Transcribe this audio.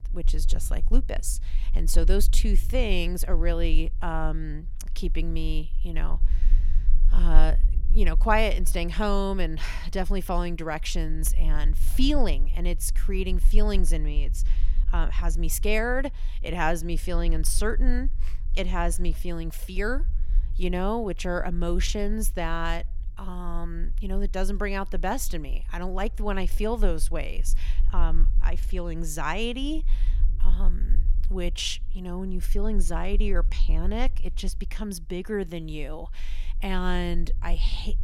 which is just like lupus. And so those two things are really um, keeping me, you know. Uh, you know quiet and staying home and definitely following directions and feeling and it's creating feelings in me it's uh, has me scared it has me feeling uncertain it has me feeling fear you know which are emotions that um, you know that doesn't bring out the best in me i don't like when i feel those ways um, i feel anxiety um, which, you know, when you feel anxiety or panic, it just becomes bigger than you. And I